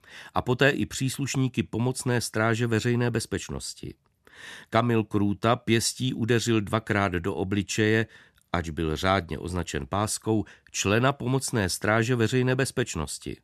a poté i příslušníky pomocné stráže veřejné bezpečnosti. Kamil Krůta pěstí udeřil dvakrát do obličeje ač byl řádně označen páskou, člena pomocné stráže veřejné bezpečnosti.